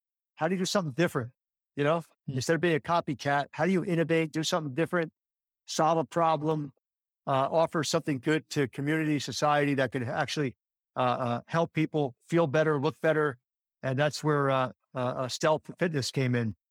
How do you do something different? You know, instead of being a copycat, how do you innovate? Do something different, solve a problem, uh, offer something good to community, society that could actually uh, uh, help people feel better, look better, and that's where uh, uh, Stealth Fitness came in.